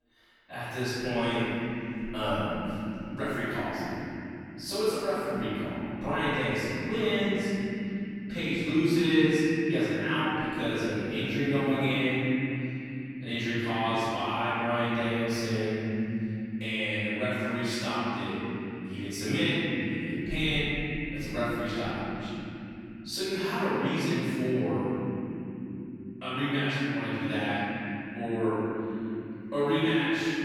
at this point um referee calls it so it's a referee call Brian Danielson wins Paige loses he has an out because he had an injury going in an injury caused by Brian Danielson and the referee stopped it he didn't submit he didn't get pinned that's a referee stoppage. So, you have a reason for a rematch if you want to do that, or a rematch